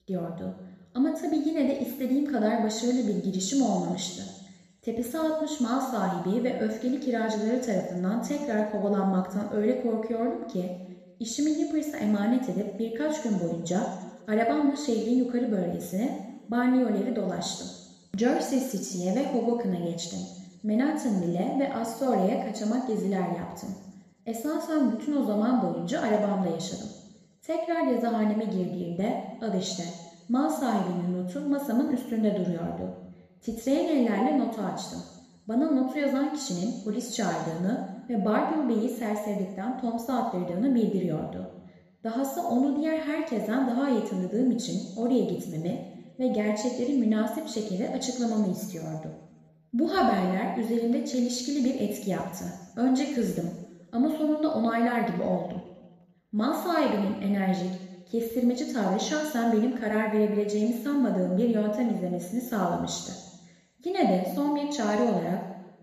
Ama tabii yine de istediğim kadar başarılı bir girişim olmamıştı. Tepesi atmış mal sahibi ve öfkeli kiracıları tarafından tekrar kovalanmaktan öyle korkuyordum ki, işimi Nippers'a emanet edip birkaç gün boyunca arabamla şehrin yukarı bölgesine, banliyöleri dolaştım. Jersey City'ye ve Hoboken'a geçtim. Manhattanville ve Astoria'ya kaçamak geziler yaptım. Esasen bütün o zaman boyunca arabamda yaşadım. Tekrar yazıhaneme girdiğimde, adı işte, mal sahibinin notu masamın üstünde duruyordu. Titreyen ellerle notu açtım. Bana notu yazan kişinin polis çağırdığını ve Bardel Bey'i serserilikten Tom'sa attırdığını bildiriyordu. Dahası onu diğer herkesten daha iyi tanıdığım için oraya gitmemi ve gerçekleri münasip şekilde açıklamamı istiyordu. Bu haberler üzerimde çelişkili bir etki yaptı. Önce kızdım. Ama sonunda onaylar gibi oldum. Mal sahibinin enerjik, kestirmeci tavrı şahsen benim karar verebileceğimi sanmadığım bir yöntem izlemesini sağlamıştı. Yine de son bir çare olarak